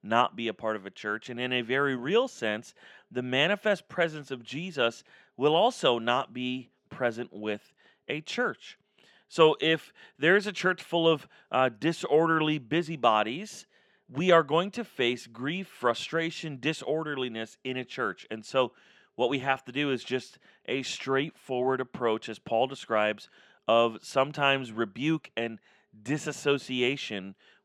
not be a part of a church. And in a very real sense, the manifest presence of Jesus will also not be present with a church. So, if there is a church full of uh, disorderly busybodies, we are going to face grief, frustration, disorderliness in a church. And so, what we have to do is just a straightforward approach, as Paul describes, of sometimes rebuke and disassociation